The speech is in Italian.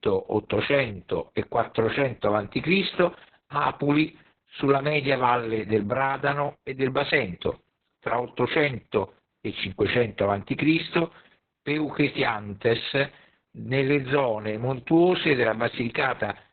800 e 400 a.C., Apuli sulla media valle del Bradano e del Basento, tra 800 e 500 a.C., Peuchetiantes, nelle zone montuose della basilicata